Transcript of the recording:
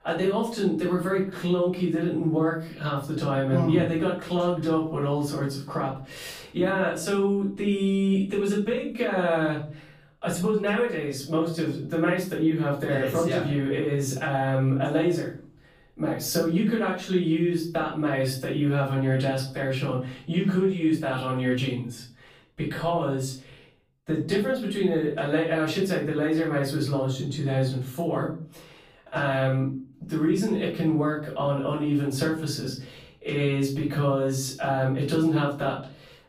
and they often they were very clunky they didn't work half the time and mm. yeah they got clogged up with all sorts of crap yeah so the there was a big uh, i suppose nowadays most of the mouse that you have there it in front is, yeah. of you is um a laser mouse so you could actually use that mouse that you have on your desk there sean you could use that on your jeans because the difference between a, a la- I should say the laser mouse was launched in two thousand four um, the reason it can work on uneven surfaces is because um, it doesn't have that